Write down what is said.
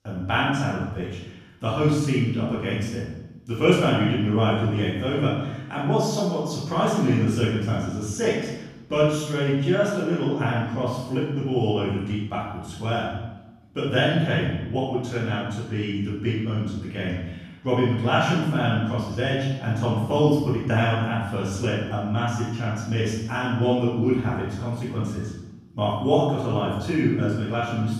and bounce out of the pitch the host seemed up against it the first boundary didn't arrive till the 8th over and was somewhat surprisingly in the circumstances a 6 budge strayed just a little and cross flicked the ball over deep backward square but then came what would turn out to be the big moment of the game. Robbie McGlasham found Cross's edge, and Tom Folds put it down at first slip, a massive chance missed, and one that would have its consequences. Mark Watt got alive too, as McGlasham